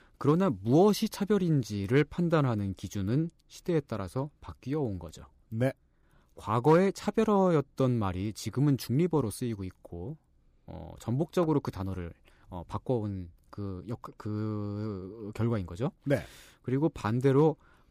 그러나 무엇이 차별인지를 판단하는 기준은 시대에 따라서 바뀌어 온 거죠. 네. 과거에 차별어였던 말이 지금은 중립어로 쓰이고 있고 어, 전복적으로 그 단어를 어, 바꿔온. 그, 역, 그 결과인 거죠. 네. 그리고 반대로